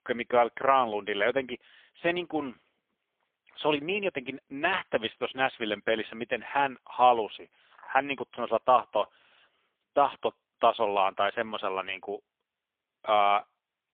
Mikael Granlundille, jotenkin se niin se oli niin jotenkin nähtävissä tuossa Näsvillen pelissä, miten hän halusi hän niin kuin semmoisella tahto tahtotasollaan tai semmoisella niin kuin, ää,